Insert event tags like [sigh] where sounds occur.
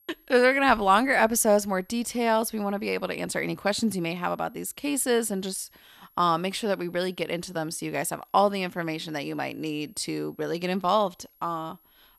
um. [laughs] going to have longer episodes, more details. We want to be able to answer any questions you may have about these cases and just uh, make sure that we really get into them so you guys have all the information that you might need to really get involved. Uh